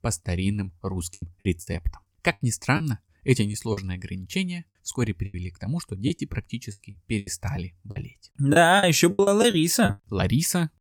по старинным русским рецептам. Как ни странно, эти несложные ограничения вскоре привели к тому, что дети практически перестали болеть. Да, еще была Лариса. Лариса?